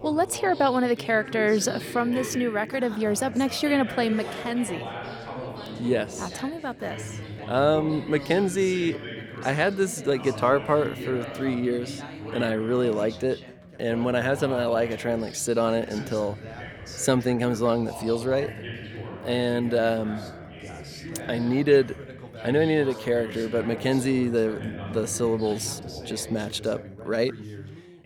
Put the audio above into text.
well, let's hear about one of the characters from this new record of yours. Up next, you're going to play Mackenzie. Yes. Wow, tell me about this, um, Mackenzie. I had this like guitar part for three years, and I really liked it. And when I have something I like, I try and like sit on it until something comes along that feels right. And um, I needed. I knew I needed a character but Mackenzie the the syllables just matched up, right?